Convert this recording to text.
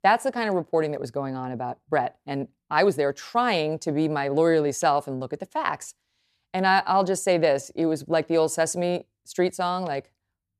that's the kind of reporting that was going on about brett and i was there trying to be my lawyerly self and look at the facts and I, i'll just say this it was like the old sesame street song like